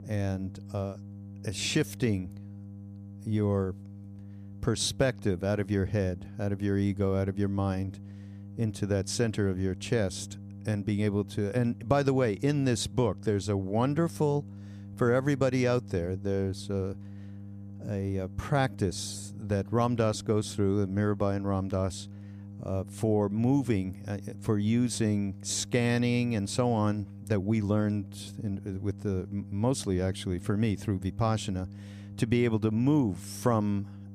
and uh, uh, shifting your perspective out of your head, out of your ego, out of your mind into that center of your chest and being able to. And by the way, in this book, there's a wonderful, for everybody out there, there's a a uh, practice that Ramdas goes through the uh, Mirabai and Ramdas uh for moving uh, for using scanning and so on that we learned in, with the mostly actually for me through vipassana to be able to move from